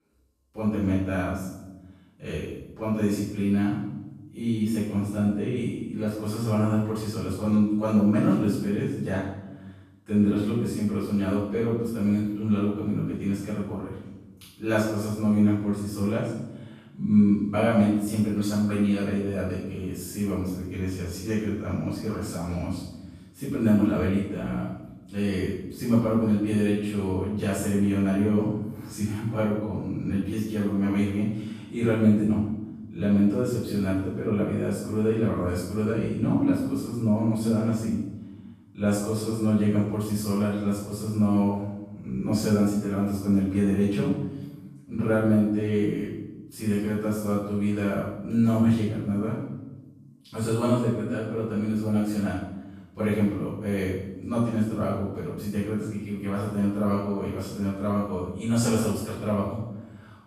ponte metas, eh, ponte disciplina y sé constante y, y las cosas se van a dar por sí solas. Cuando, cuando menos lo esperes ya tendrás lo que siempre has soñado, pero pues también es un largo camino que tienes que recorrer. Las cosas no vienen por sí solas. Vagamente siempre nos han venido la idea de que si sí, vamos a la iglesia, si sí decretamos, si sí rezamos, si sí prendemos la velita. Eh, si me paro con el pie derecho ya seré millonario, si me paro con el pie izquierdo me va a ir bien y realmente no. Lamento decepcionarte, pero la vida es cruda y la verdad es cruda y no, las cosas no, no se dan así. Las cosas no llegan por sí solas, las cosas no, no se dan si te levantas con el pie derecho. Realmente si decretas toda tu vida no va a llegar nada. O sea, es bueno decretar, pero también es bueno accionar. Por ejemplo, eh, no tienes trabajo, pero si te acreditas que, que, que vas a tener trabajo y vas a tener trabajo y no sales a buscar trabajo,